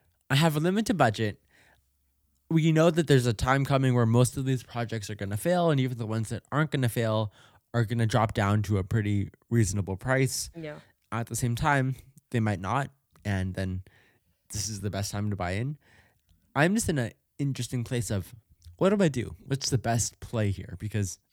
I have a limited budget. We know that there's a time coming where most of these projects are gonna fail, and even the ones that aren't gonna fail are gonna drop down to a pretty reasonable price. Yeah. At the same time, they might not, and then this is the best time to buy in. I'm just in an interesting place of what do i do what's the best play here because